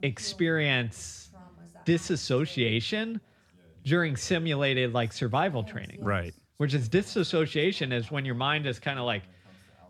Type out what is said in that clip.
experience disassociation during simulated like survival training right which is disassociation is when your mind is kind of like